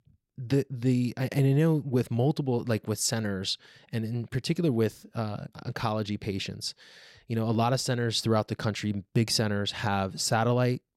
the, the, and I know with multiple, like with centers, and in particular with uh, oncology patients, you know, a lot of centers throughout the country, big centers have satellite